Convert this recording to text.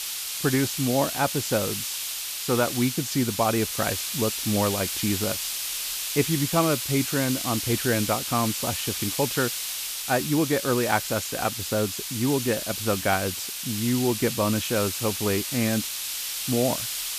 produce more episodes so that we could see the body of christ look more like jesus. if you become a patron on patreon.com slash shifting culture, uh, you will get early access to episodes, you will get episode guides, you will get bonus shows, hopefully, and more.